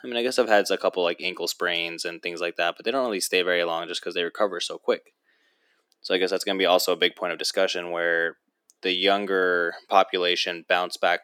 I mean, I guess I've had a couple like ankle sprains and things like that, but they don't really stay very long just because they recover so quick. So I guess that's gonna be also a big point of discussion where the younger population bounce back